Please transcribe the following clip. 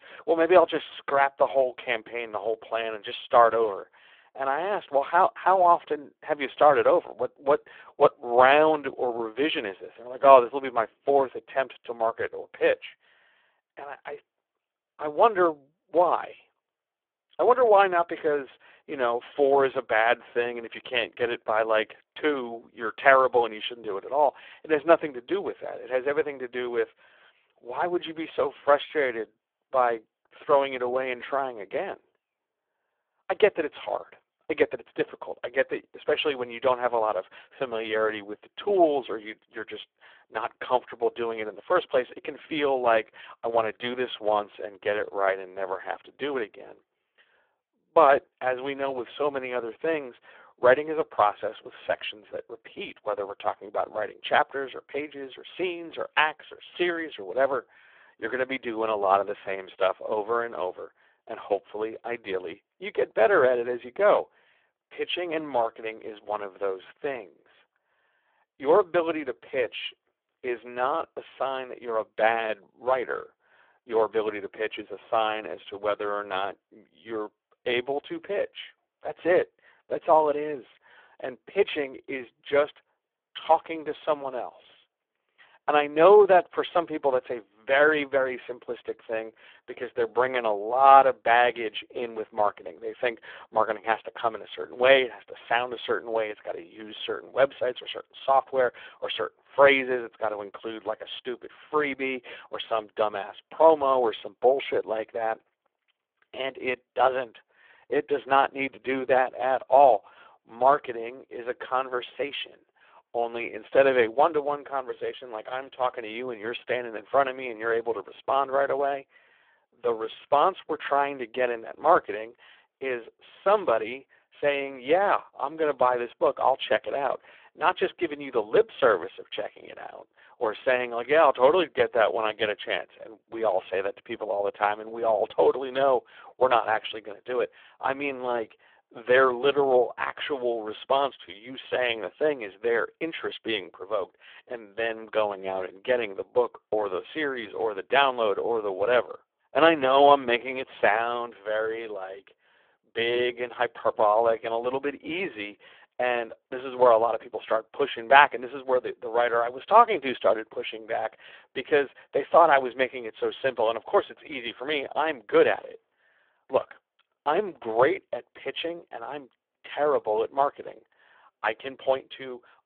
"Well, maybe I'll just scrap the whole campaign, the whole plan, and just start over." And I asked, well, how how often have you started over? what what What round or revision is this?" They're like, "Oh, this will be my fourth attempt to market or pitch." And i I, I wonder why i wonder why not because you know four is a bad thing and if you can't get it by like two you're terrible and you shouldn't do it at all it has nothing to do with that it has everything to do with why would you be so frustrated by throwing it away and trying again i get that it's hard i get that it's difficult i get that especially when you don't have a lot of familiarity with the tools or you, you're just not comfortable doing it in the first place it can feel like i want to do this once and get it right and never have to do it again but as we know with so many other things, writing is a process with sections that repeat. Whether we're talking about writing chapters or pages or scenes or acts or series or whatever, you're going to be doing a lot of the same stuff over and over. And hopefully, ideally, you get better at it as you go. Pitching and marketing is one of those things. Your ability to pitch is not a sign that you're a bad writer. Your ability to pitch is a sign as to whether or not you're Able to pitch. That's it. That's all it is. And pitching is just talking to someone else. And I know that for some people, that's a very, very simplistic thing because they're bringing a lot of baggage in with marketing. They think marketing has to come in a certain way, it has to sound a certain way, it's got to use certain websites or certain software or certain phrases. It's got to include like a stupid freebie or some dumbass promo or some bullshit like that. And it doesn't. It does not need to do that at all. Marketing is a conversation, only instead of a one to one conversation, like I'm talking to you and you're standing in front of me and you're able to respond right away, the response we're trying to get in that marketing is somebody saying yeah i'm going to buy this book i'll check it out not just giving you the lip service of checking it out or saying like yeah i'll totally get that when i get a chance and we all say that to people all the time and we all totally know we're not actually going to do it i mean like their literal actual response to you saying the thing is their interest being provoked and then going out and getting the book or the series or the download or the whatever and i know i'm making it sound very like Big and hyperbolic and a little bit easy. And this is where a lot of people start pushing back. And this is where the, the writer I was talking to started pushing back because they thought I was making it so simple. And of course, it's easy for me. I'm good at it. Look, I'm great at pitching and I'm terrible at marketing. I can point to